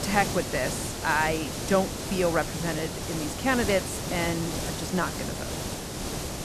to heck with this. I don't feel represented in these candidates and I'm just not going to vote.